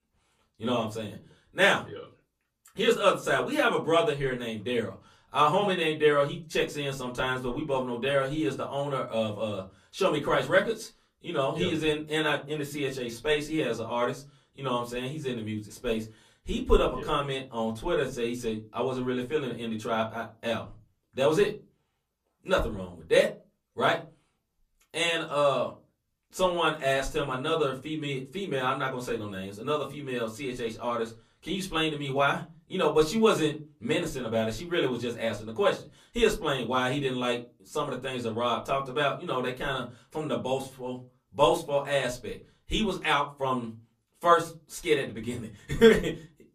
You know what I'm saying? Now, yeah. here's the other side. We have a brother here named Daryl. Our homie named Daryl, he checks in sometimes, but we both know Daryl. He is the owner of uh, Show Me Christ Records. You know, he yeah, is man. in in, a, in the CHA space. He has an artist. You know, what I'm saying he's in the music space. He put up a yeah. comment on Twitter. And say he said, "I wasn't really feeling in the indie tribe." L. That was it. Nothing wrong with that, right? And uh, someone asked him another female. Female. I'm not gonna say no names. Another female CHH artist. Can you explain to me why? You know, but she wasn't. Menacing about it, she really was just asking the question. He explained why he didn't like some of the things that Rob talked about. You know, they kind of, from the boastful, boastful aspect, he was out from first skit at the beginning.